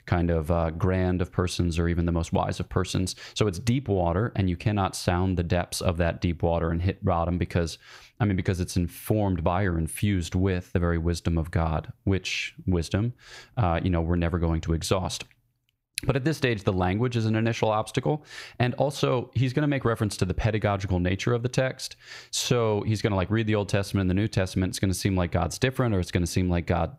kind of uh, grand of persons or even the most wise of persons so it's deep water and you cannot sound the depths of that deep water and hit bottom because i mean because it's informed by or infused with the very wisdom of god which wisdom uh, you know we're never going to exhaust But at this stage, the language is an initial obstacle. And also, he's going to make reference to the pedagogical nature of the text. So he's going to like read the Old Testament and the New Testament. It's going to seem like God's different, or it's going to seem like God